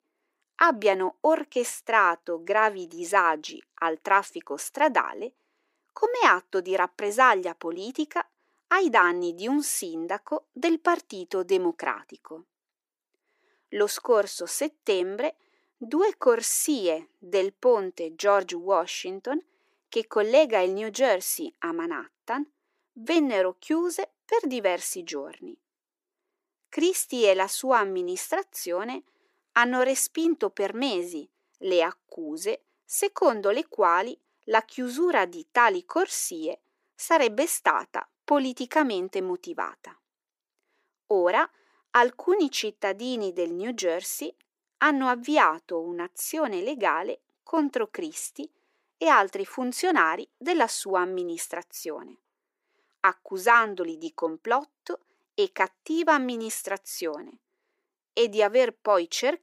abbiano orchestrato gravi disagi al traffico stradale come atto di rappresaglia politica ai danni di un sindaco del Partito Democratico. Lo scorso settembre due corsie del ponte George Washington che collega il New Jersey a Manhattan vennero chiuse per diversi giorni. Christie e la sua amministrazione hanno respinto per mesi le accuse secondo le quali la chiusura di tali corsie sarebbe stata politicamente motivata. Ora Alcuni cittadini del New Jersey hanno avviato un'azione legale contro Christie e altri funzionari della sua amministrazione, accusandoli di complotto e cattiva amministrazione e di aver poi